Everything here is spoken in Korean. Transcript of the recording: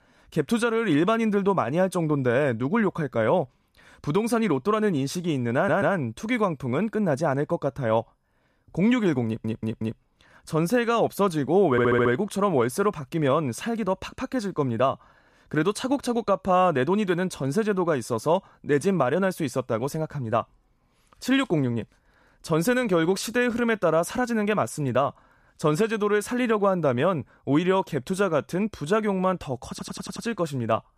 갭투자를 일반인들도 많이 할 정도인데 누굴 욕할까요? 부동산이 로또라는 인식이 있는 한 투기광풍은 끝나지 않을 것 같아요. 0610님. 전세가 없어지고 외국처럼 월세로 바뀌면 살기 더 팍팍해질 겁니다. 그래도 차곡차곡 갚아 내 돈이 되는 전세제도가 있어서 내집 마련할 수 있었다고 생각합니다. 7606님. 전세는 결국 시대의 흐름에 따라 사라지는 게 맞습니다. 전세제도를 살리려고 한다면 오히려 갭투자 같은 부작용만 더 커질 것입니다.